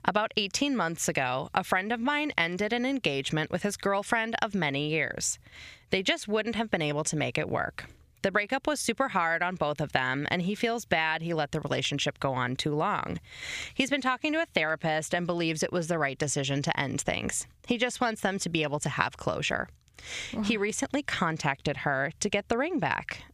about 18 months ago, a friend of mine ended an engagement with his girlfriend of many years. They just wouldn't have been able to make it work. The breakup was super hard on both of them, and he feels bad he let the relationship go on too long. He's been talking to a therapist and believes it was the right decision to end things. He just wants them to be able to have closure. He recently contacted her to get the ring back,